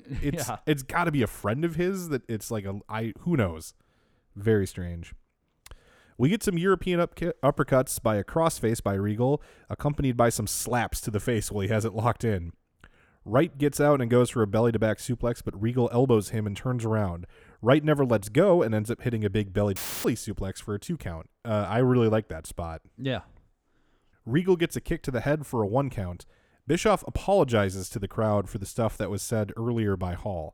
It's yeah. it's got to be a friend of his that it's like a I who knows. Very strange. We get some European upca- uppercuts by a crossface by Regal, accompanied by some slaps to the face while he has it locked in. Wright gets out and goes for a belly to back suplex, but Regal elbows him and turns around. Wright never lets go and ends up hitting a big belly to belly suplex for a two count. Uh, I really like that spot. Yeah. Regal gets a kick to the head for a one count. Bischoff apologizes to the crowd for the stuff that was said earlier by Hall.